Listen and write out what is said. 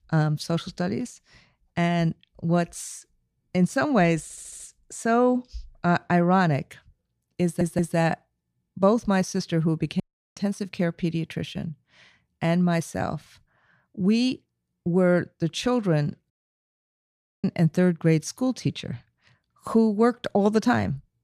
um, social studies. And what's in some ways so uh, ironic is that both my sister, who became intensive care pediatrician, and myself, we were the children second and third grade school teacher who worked all the time.